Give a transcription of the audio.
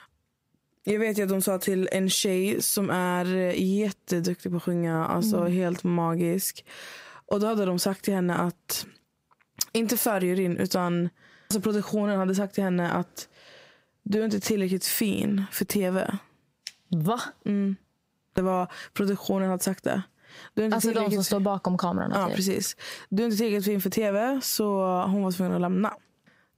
Jag vet ju att De sa till en tjej som är jätteduktig på att sjunga, alltså mm. helt magisk... Och Då hade de sagt till henne, att, inte för in, utan alltså, produktionen hade sagt till henne att du är inte tillräckligt fin för tv. Va? Mm. Det var produktionen hade sagt det. Du är inte alltså de som f- står bakom kameran? Ja, typ. precis. Du är inte tillräckligt fin för tv, så hon var tvungen att lämna.